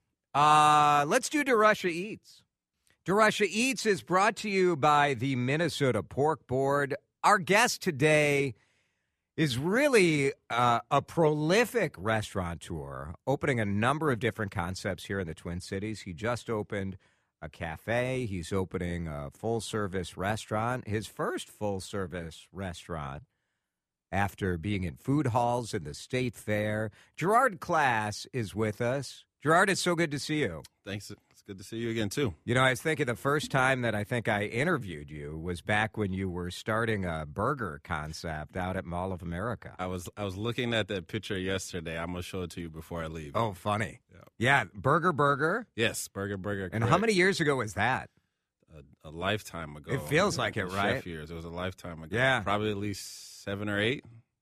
uh, let's do Derussia Eats. Derussia Eats is brought to you by the Minnesota Pork Board. Our guest today is really uh, a prolific restaurateur opening a number of different concepts here in the Twin Cities. He just opened. A cafe. He's opening a full service restaurant, his first full service restaurant after being in food halls and the state fair. Gerard Class is with us. Gerard, it's so good to see you. Thanks. Sir good to see you again too you know i was thinking the first time that i think i interviewed you was back when you were starting a burger concept out at mall of america i was i was looking at that picture yesterday i'm going to show it to you before i leave oh funny yeah, yeah. yeah. burger burger yes burger burger and great. how many years ago was that a, a lifetime ago it feels I mean, like it right years it was a lifetime ago yeah probably at least seven or eight